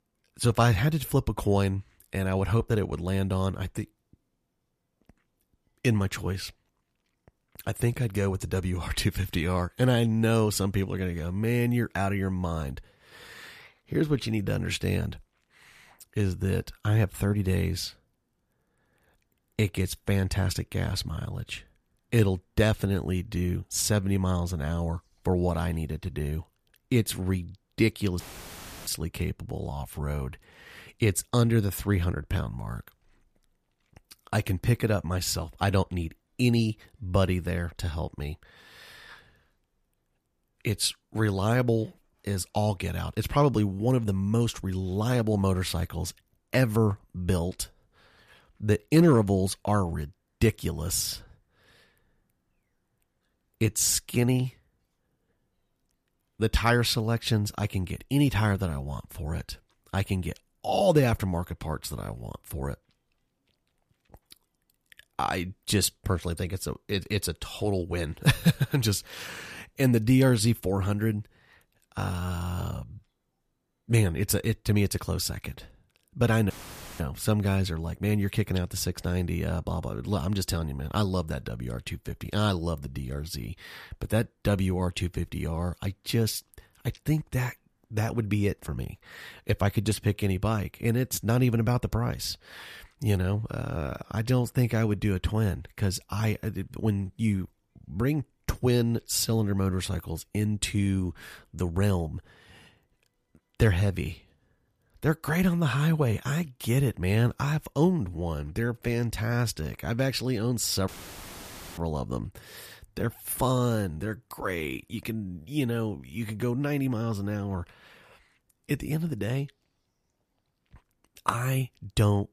So, if I had to flip a coin and I would hope that it would land on, I think, in my choice, I think I'd go with the WR250R. And I know some people are going to go, man, you're out of your mind. Here's what you need to understand is that I have 30 days. It gets fantastic gas mileage. It'll definitely do 70 miles an hour for what I need it to do. It's ridiculous. Re- Ridiculously capable off road. It's under the 300 pound mark. I can pick it up myself. I don't need anybody there to help me. It's reliable as all get out. It's probably one of the most reliable motorcycles ever built. The intervals are ridiculous. It's skinny. The tire selections, I can get any tire that I want for it. I can get all the aftermarket parts that I want for it. I just personally think it's a it, it's a total win. just and the DRZ four hundred, uh, man, it's a it to me it's a close second. But I know some guys are like, man, you're kicking out the six ninety, uh, blah blah. I'm just telling you, man, I love that wr two fifty. I love the DRZ, but that wr two fifty R, I just I think that that would be it for me. If I could just pick any bike and it's not even about the price. You know, uh I don't think I would do a twin cuz I when you bring twin cylinder motorcycles into the realm they're heavy. They're great on the highway. I get it, man. I've owned one. They're fantastic. I've actually owned several of them. They're fun, they're great. you can you know you can go 90 miles an hour at the end of the day I don't